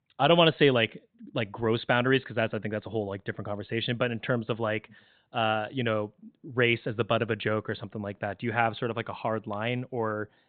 I don't want to say like like gross boundaries because that's I think that's a whole like different conversation. But in terms of like uh, you know, race as the butt of a joke or something like that, do you have sort of like a hard line, or